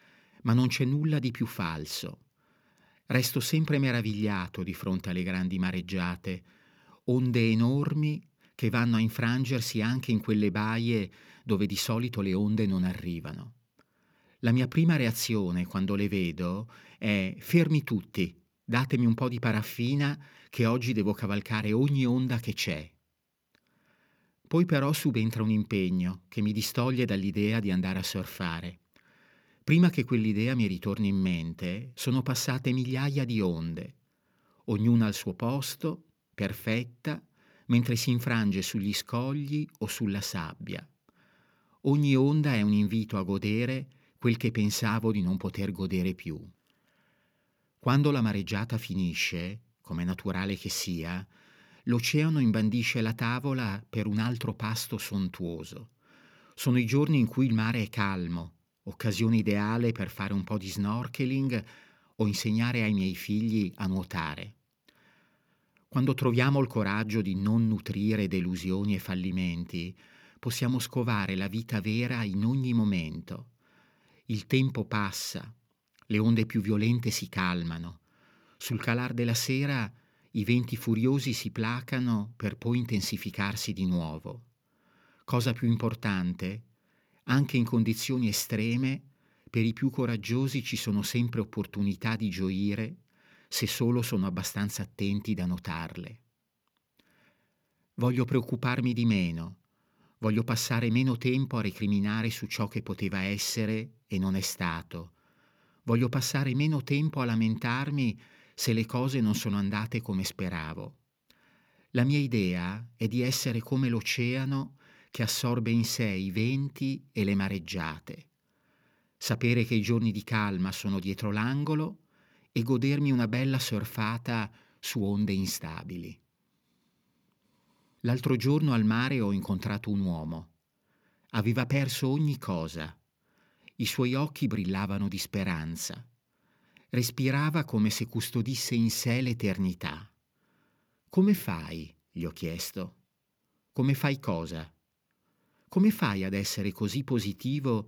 ma non c'è nulla di più falso. Resto sempre meravigliato di fronte alle grandi mareggiate, onde enormi che vanno a infrangersi anche in quelle baie dove di solito le onde non arrivano. La mia prima reazione quando le vedo è fermi tutti, datemi un po' di paraffina che oggi devo cavalcare ogni onda che c'è. Poi però subentra un impegno che mi distoglie dall'idea di andare a surfare. Prima che quell'idea mi ritorni in mente, sono passate migliaia di onde, ognuna al suo posto, perfetta, mentre si infrange sugli scogli o sulla sabbia. Ogni onda è un invito a godere quel che pensavo di non poter godere più. Quando la mareggiata finisce, come naturale che sia, L'oceano imbandisce la tavola per un altro pasto sontuoso. Sono i giorni in cui il mare è calmo, occasione ideale per fare un po' di snorkeling o insegnare ai miei figli a nuotare. Quando troviamo il coraggio di non nutrire delusioni e fallimenti, possiamo scovare la vita vera in ogni momento. Il tempo passa, le onde più violente si calmano. Sul calar della sera i venti furiosi si placano per poi intensificarsi di nuovo. Cosa più importante, anche in condizioni estreme, per i più coraggiosi ci sono sempre opportunità di gioire se solo sono abbastanza attenti da notarle. Voglio preoccuparmi di meno, voglio passare meno tempo a recriminare su ciò che poteva essere e non è stato, voglio passare meno tempo a lamentarmi se le cose non sono andate come speravo. La mia idea è di essere come l'oceano che assorbe in sé i venti e le mareggiate, sapere che i giorni di calma sono dietro l'angolo e godermi una bella surfata su onde instabili. L'altro giorno al mare ho incontrato un uomo. Aveva perso ogni cosa. I suoi occhi brillavano di speranza. Respirava come se custodisse in sé l'eternità. Come fai? gli ho chiesto. Come fai cosa? Come fai ad essere così positivo